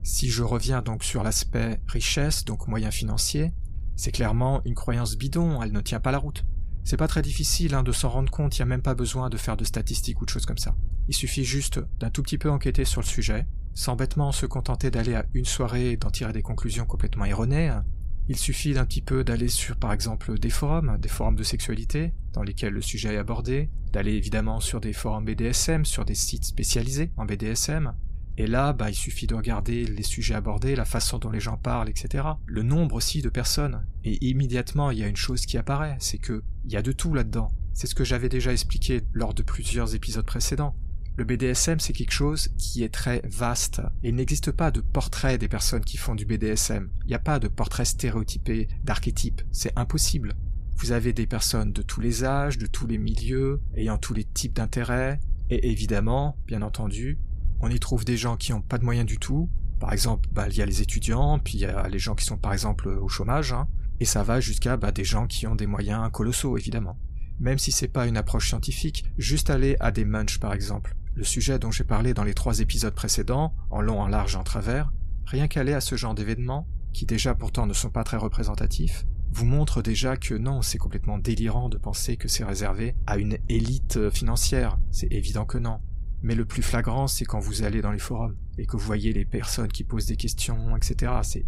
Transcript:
Si je reviens donc sur l'aspect richesse, donc moyens financiers, c'est clairement une croyance bidon, elle ne tient pas la route. C'est pas très difficile hein, de s'en rendre compte, il n'y a même pas besoin de faire de statistiques ou de choses comme ça. Il suffit juste d'un tout petit peu enquêter sur le sujet, sans bêtement se contenter d'aller à une soirée et d'en tirer des conclusions complètement erronées. Hein. Il suffit d'un petit peu d'aller sur, par exemple, des forums, des forums de sexualité, dans lesquels le sujet est abordé. D'aller évidemment sur des forums BDSM, sur des sites spécialisés en BDSM. Et là, bah, il suffit de regarder les sujets abordés, la façon dont les gens parlent, etc. Le nombre aussi de personnes. Et immédiatement, il y a une chose qui apparaît, c'est que, il y a de tout là-dedans. C'est ce que j'avais déjà expliqué lors de plusieurs épisodes précédents. Le BDSM, c'est quelque chose qui est très vaste. Il n'existe pas de portrait des personnes qui font du BDSM. Il n'y a pas de portrait stéréotypé, d'archétype. C'est impossible. Vous avez des personnes de tous les âges, de tous les milieux, ayant tous les types d'intérêts. Et évidemment, bien entendu, on y trouve des gens qui n'ont pas de moyens du tout. Par exemple, bah, il y a les étudiants, puis il y a les gens qui sont par exemple au chômage. Hein. Et ça va jusqu'à bah, des gens qui ont des moyens colossaux, évidemment. Même si c'est pas une approche scientifique, juste aller à des munch, par exemple. Le sujet dont j'ai parlé dans les trois épisodes précédents, en long en large et en travers, rien qu'aller à ce genre d'événements, qui déjà pourtant ne sont pas très représentatifs, vous montre déjà que non, c'est complètement délirant de penser que c'est réservé à une élite financière, c'est évident que non. Mais le plus flagrant, c'est quand vous allez dans les forums, et que vous voyez les personnes qui posent des questions, etc. C'est